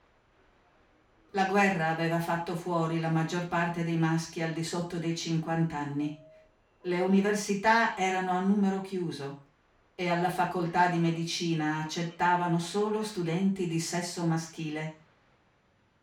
La guerra aveva fatto fuori la maggior parte dei maschi al di sotto dei 50 anni. Le università erano a numero chiuso e alla facoltà di medicina accettavano solo studenti di sesso maschile.